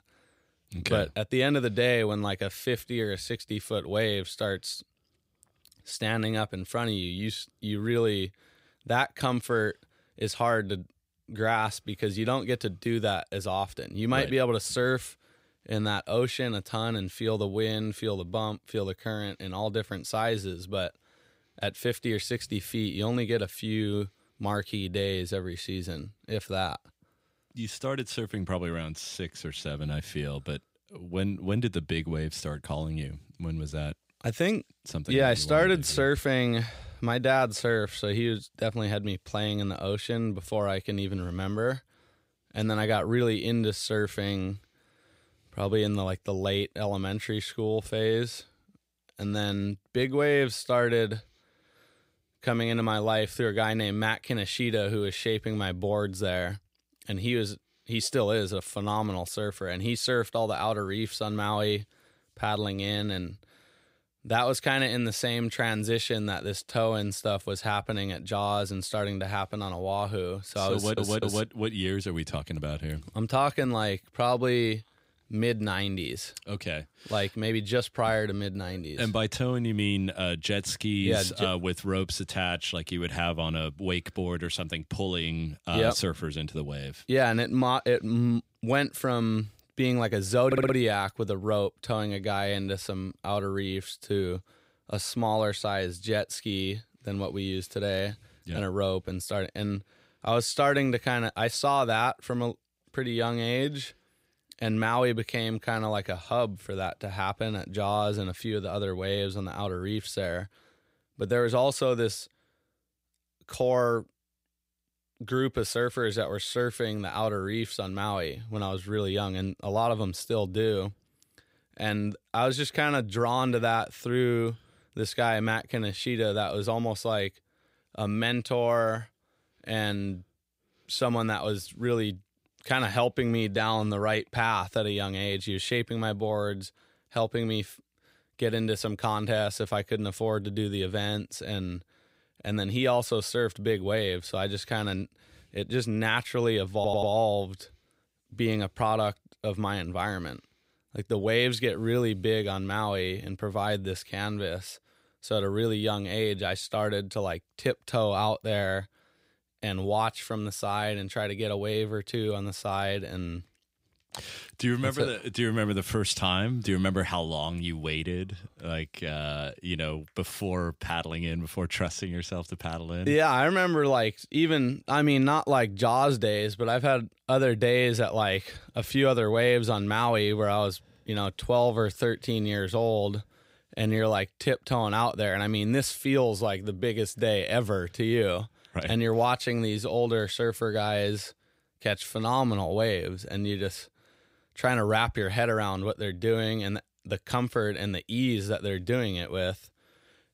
okay. but at the end of the day when like a 50 or a 60 foot wave starts standing up in front of you you you really that comfort is hard to grasp because you don't get to do that as often you might right. be able to surf in that ocean a ton and feel the wind feel the bump, feel the current in all different sizes but at 50 or 60 feet you only get a few, marquee days every season if that you started surfing probably around six or seven i feel but when when did the big waves start calling you when was that i think something yeah that i started surfing hear? my dad surfed so he was, definitely had me playing in the ocean before i can even remember and then i got really into surfing probably in the like the late elementary school phase and then big waves started Coming into my life through a guy named Matt Kinoshita, who was shaping my boards there. And he was, he still is a phenomenal surfer. And he surfed all the outer reefs on Maui, paddling in. And that was kind of in the same transition that this tow and stuff was happening at Jaws and starting to happen on Oahu. So, so I was, what what years are we talking about here? I'm talking like probably. Mid nineties, okay, like maybe just prior to mid nineties. And by towing, you mean uh, jet skis yeah, j- uh, with ropes attached, like you would have on a wakeboard or something, pulling uh, yep. surfers into the wave. Yeah, and it mo- it m- went from being like a Zodiac with a rope towing a guy into some outer reefs to a smaller size jet ski than what we use today, yep. and a rope and start. And I was starting to kind of, I saw that from a pretty young age. And Maui became kind of like a hub for that to happen at Jaws and a few of the other waves on the outer reefs there. But there was also this core group of surfers that were surfing the outer reefs on Maui when I was really young, and a lot of them still do. And I was just kind of drawn to that through this guy, Matt Kanishida, that was almost like a mentor and someone that was really kind of helping me down the right path at a young age he was shaping my boards helping me f- get into some contests if i couldn't afford to do the events and and then he also surfed big waves so i just kind of it just naturally evolved being a product of my environment like the waves get really big on maui and provide this canvas so at a really young age i started to like tiptoe out there and watch from the side and try to get a wave or two on the side. And do you remember? The, do you remember the first time? Do you remember how long you waited, like uh, you know, before paddling in, before trusting yourself to paddle in? Yeah, I remember. Like even, I mean, not like Jaws days, but I've had other days at like a few other waves on Maui where I was, you know, twelve or thirteen years old, and you're like tiptoeing out there. And I mean, this feels like the biggest day ever to you. Right. and you're watching these older surfer guys catch phenomenal waves and you're just trying to wrap your head around what they're doing and the comfort and the ease that they're doing it with